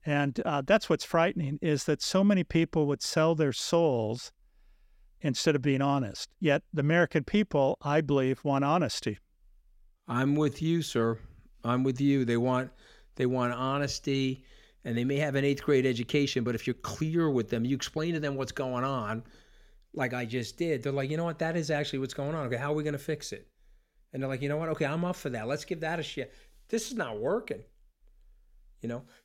And uh, that's what's frightening is that so many people would sell their souls instead of being honest. Yet the American people, I believe, want honesty. I'm with you, sir. I'm with you. They want they want honesty, and they may have an eighth grade education, but if you're clear with them, you explain to them what's going on, like I just did. They're like, you know what? That is actually what's going on. Okay, how are we going to fix it? And they're like, you know what? Okay, I'm up for that. Let's give that a shot. This is not working. You know